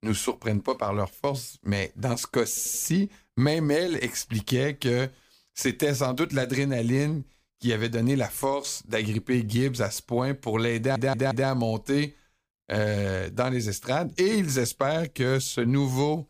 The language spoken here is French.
ne surprennent pas par leur force mais dans ce cas-ci même elle expliquait que c'était sans doute l'adrénaline qui avait donné la force d'agripper gibbs à ce point pour l'aider à monter euh, dans les estrades et ils espèrent que ce nouveau